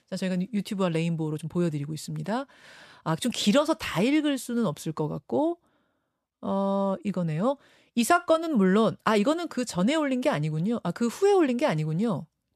자 저희가 유튜브와 레인보우로 좀 보여드리고 있습니다. 아좀 길어서 다 읽을 수는 없을 것 같고 어 이거네요. 이 사건은 물론 아 이거는 그 전에 올린 게 아니군요. 아그 후에 올린 게 아니군요.